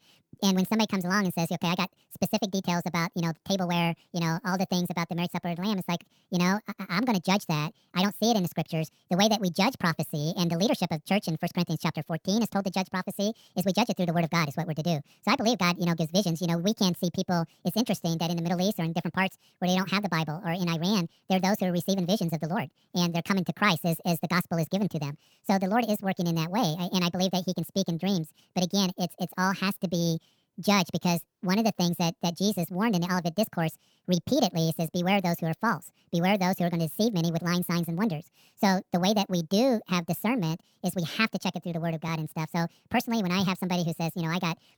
And when somebody comes along and says, okay, I got specific details about, you know, the tableware, you know, all the things about the marriage supper of the Lamb, it's like, you know, I- I'm going to judge that. I don't see it in the scriptures the way that we judge prophecy and the leadership of church in First corinthians chapter 14 is told to judge prophecy is we judge it through the word of god is what we're to do so i believe god you know gives visions you know we can see people it's interesting that in the middle east or in different parts where they don't have the bible or in iran there are those who are receiving visions of the lord and they're coming to christ as as the gospel is given to them so the lord is working in that way and i believe that he can speak in dreams but again it's it's all has to be judged because one of the things that that jesus warned in the olivet discourse repeatedly says beware those who are false beware those who are going to deceive many with lying signs and wonders so the way that we do have discernment is we have to check it through the word of god and stuff so Personally, when I have somebody who says, you know, I got,